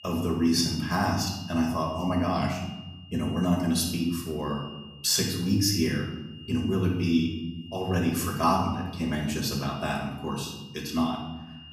of the recent past. And I thought, oh my gosh, you know, we're not going to speak for six weeks here. You know, will it be already forgotten? I became anxious about that. And of course, it's not.